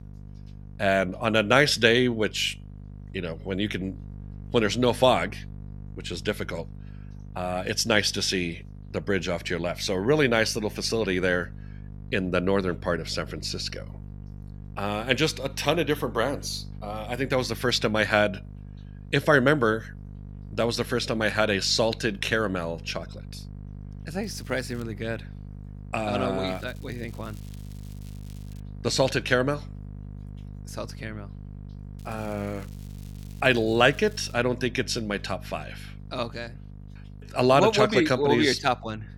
and on a nice day which you know when you can when there's no fog which is difficult uh, it's nice to see the bridge off to your left so a really nice little facility there in the northern part of san francisco uh, and just a ton of different brands uh, i think that was the first time i had if I remember, that was the first time I had a salted caramel chocolate. I think it's surprisingly really good. I don't uh, know. What do you, th- you think, Juan? The salted caramel? Salted caramel. Uh, I like it. I don't think it's in my top five. Okay. A lot what, of chocolate be, companies... What your top one?